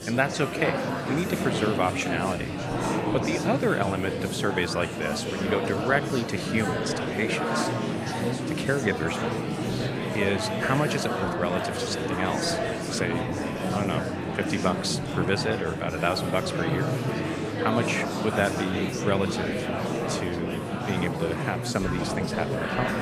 And that's okay. We need to preserve optionality. But the other element of surveys like this, when you go directly to humans, to patients, to caregivers maybe, is how much is it worth relative to something else? Say, I don't know, 50 bucks per visit or about 1,000 bucks per year. How much would that be relative? to being able to have some of these things happen at home.